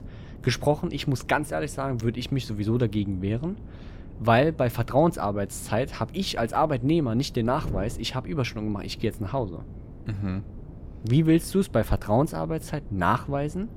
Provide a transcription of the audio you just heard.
Gesprochen, ich muss ganz ehrlich sagen, würde ich mich sowieso dagegen wehren, weil bei Vertrauensarbeitszeit habe ich als Arbeitnehmer nicht den Nachweis, ich habe Überstunden gemacht, ich gehe jetzt nach Hause. Mhm. Wie willst du es bei Vertrauensarbeitszeit nachweisen,